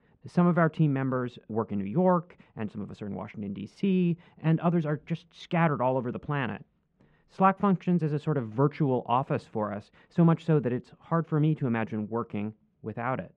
Some of our team members work in New York, and some of us are in Washington, D.C., and others are just scattered all over the planet. Slack functions as a sort of virtual office for us, so much so that it's hard for me to imagine working without it.